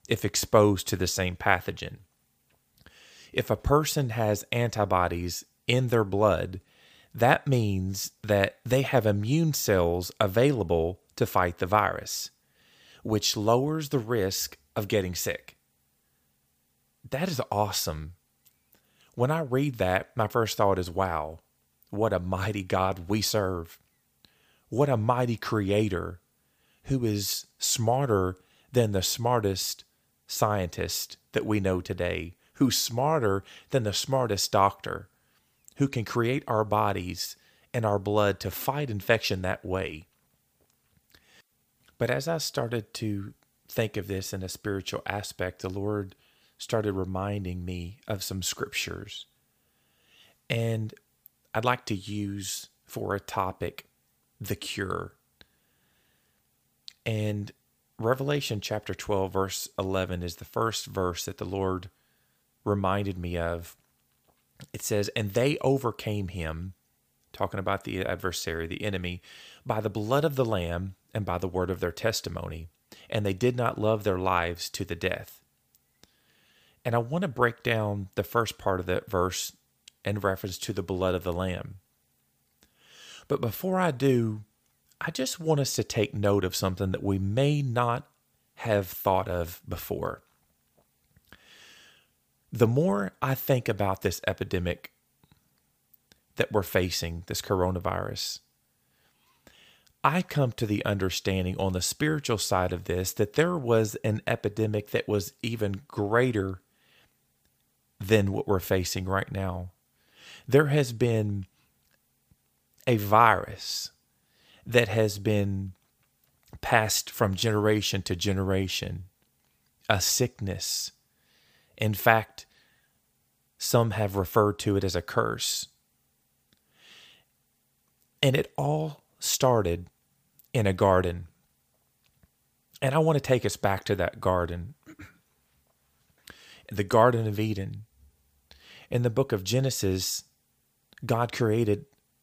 if exposed to the same pathogen. If a person has antibodies in their blood, that means that they have immune cells available to fight the virus, which lowers the risk of getting sick. That is awesome. When I read that, my first thought is wow, what a mighty God we serve. What a mighty creator who is smarter than the smartest scientist that we know today, who's smarter than the smartest doctor, who can create our bodies and our blood to fight infection that way. But as I started to think of this in a spiritual aspect, the Lord. Started reminding me of some scriptures. And I'd like to use for a topic the cure. And Revelation chapter 12, verse 11 is the first verse that the Lord reminded me of. It says, And they overcame him, talking about the adversary, the enemy, by the blood of the Lamb and by the word of their testimony. And they did not love their lives to the death. And I want to break down the first part of that verse in reference to the blood of the lamb. But before I do, I just want us to take note of something that we may not have thought of before. The more I think about this epidemic that we're facing, this coronavirus, I come to the understanding on the spiritual side of this that there was an epidemic that was even greater. Than what we're facing right now. There has been a virus that has been passed from generation to generation, a sickness. In fact, some have referred to it as a curse. And it all started in a garden. And I want to take us back to that garden the Garden of Eden. In the book of Genesis, God created